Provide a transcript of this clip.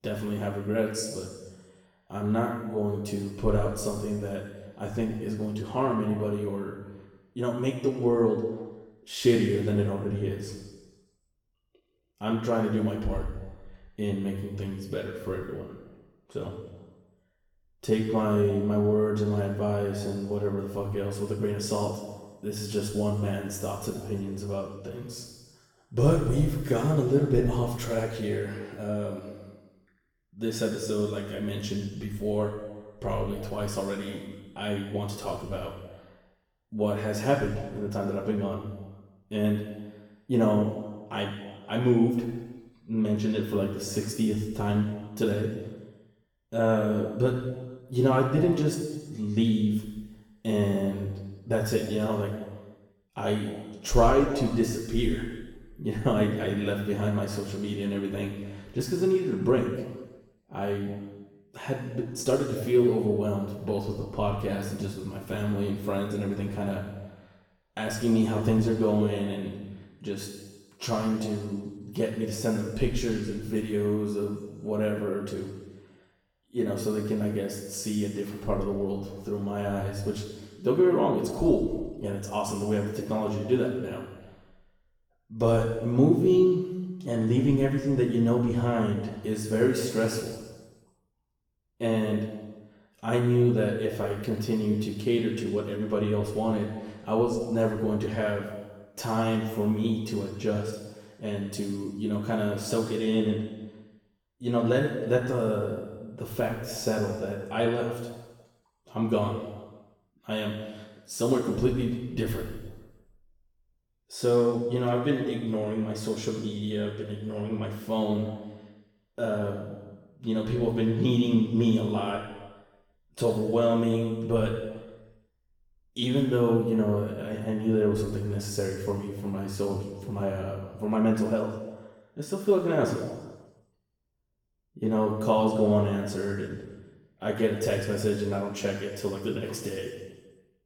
definitely have regrets, but I'm not going to put out something that I think is going to harm anybody or, you know, make the world shittier than it already is. I'm trying to do my part in making things better for everyone. So, take my my words and my advice and whatever the fuck else with a grain of salt. This is just one man's thoughts and opinions about things. But we've gone a little bit off track here. Um, this episode, like I mentioned before, probably twice already. I want to talk about what has happened in the time that I've been gone, and you know, I I moved. Mentioned it for like the sixtieth time today uh but you know i didn't just leave and that's it you know like i tried to disappear you know i i left behind my social media and everything just cuz i needed a break i had started to feel overwhelmed both with the podcast and just with my family and friends and everything kind of asking me how things are going and just trying to get me to send them pictures and videos of whatever to you know, so they can, I guess, see a different part of the world through my eyes, which don't get me wrong, it's cool and it's awesome that we have the technology to do that now. But moving and leaving everything that you know behind is very stressful. And I knew that if I continue to cater to what everybody else wanted, I was never going to have time for me to adjust and to, you know, kind of soak it in and you know let it let the the fact settle that i left i'm gone i am somewhere completely different so you know i've been ignoring my social media i've been ignoring my phone uh you know people have been needing me a lot it's overwhelming but even though you know i, I knew that it was something necessary for me for my so, for my uh for my mental health i still feel like an asshole you know, calls go unanswered, and I get a text message and I don't check it till like the next day